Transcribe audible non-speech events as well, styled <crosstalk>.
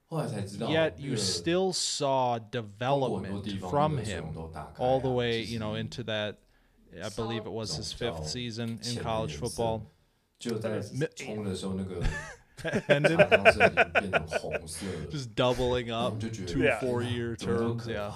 yet you still saw development from him all the way, you know, into that. I believe it was his fifth season in college football. That was his eighth. <laughs> Hendon. <laughs> just doubling up two yeah. four year terms. Yeah.